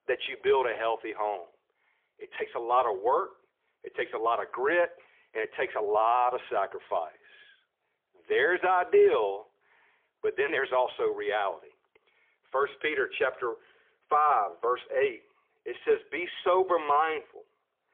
that you build a healthy home it takes a lot of work it takes a lot of grit and it takes a lot of sacrifice there's ideal but then there's also reality 1 peter chapter 5 verse 8 it says be sober mindful